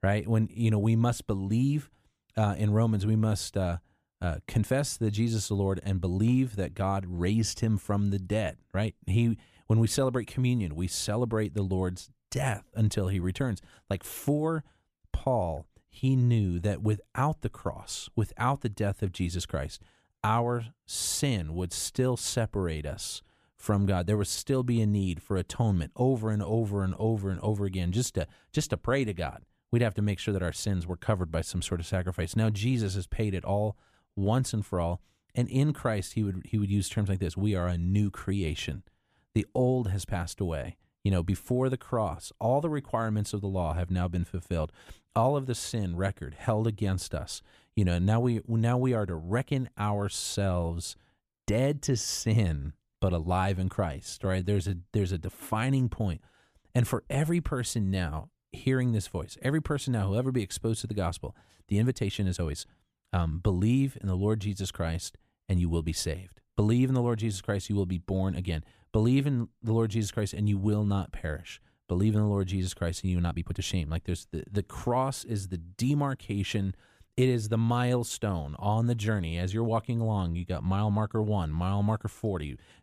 right? When you know we must believe uh, in Romans, we must uh, uh, confess that Jesus is the Lord and believe that God raised Him from the dead, right? He. When we celebrate communion, we celebrate the Lord's death until he returns. Like for Paul, he knew that without the cross, without the death of Jesus Christ, our sin would still separate us from God. There would still be a need for atonement over and over and over and over again just to, just to pray to God. We'd have to make sure that our sins were covered by some sort of sacrifice. Now, Jesus has paid it all once and for all. And in Christ, he would, he would use terms like this We are a new creation. The old has passed away. You know, before the cross, all the requirements of the law have now been fulfilled. All of the sin record held against us. You know, now we now we are to reckon ourselves dead to sin, but alive in Christ. Right? There's a, there's a defining point. and for every person now hearing this voice, every person now whoever be exposed to the gospel, the invitation is always um, believe in the Lord Jesus Christ, and you will be saved. Believe in the Lord Jesus Christ, you will be born again believe in the lord jesus christ and you will not perish believe in the lord jesus christ and you will not be put to shame like there's the, the cross is the demarcation it is the milestone on the journey as you're walking along you got mile marker one mile marker 40